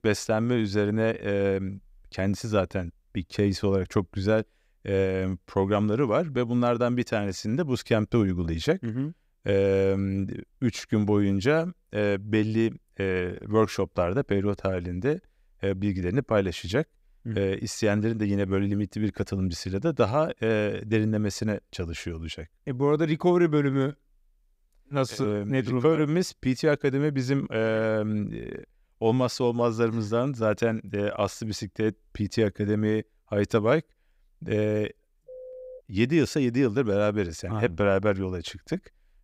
beslenme üzerine e, kendisi zaten bir case olarak çok güzel e, programları var ve bunlardan bir tanesini de buz uygulayacak. Hı hı. E, üç gün boyunca e, belli e, workshoplarda periyot halinde e, bilgilerini paylaşacak. E, isteyenlerin de yine böyle limitli bir katılımcısıyla da daha e, derinlemesine çalışıyor olacak. E, bu arada recovery bölümü nasıl? E, ne e, Recovery'miz PT Akademi bizim e, olmazsa olmazlarımızdan Hı. zaten e, Aslı Bisiklet, PT Akademi, Hayta Bike e, 7 yılsa 7 yıldır beraberiz. Yani hep beraber yola çıktık.